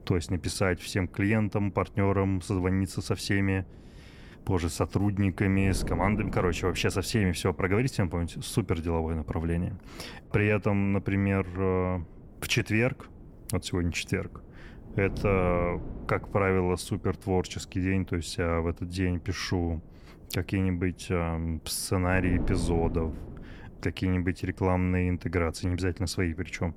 То есть написать всем клиентам, партнерам, созвониться со всеми, позже сотрудниками, с командами. Короче, вообще со всеми все проговорить, всем помните, супер деловое направление. При этом, например, в четверг, вот сегодня четверг, это, как правило, супер творческий день. То есть я в этот день пишу какие-нибудь сценарии эпизодов, какие-нибудь рекламные интеграции, не обязательно свои причем,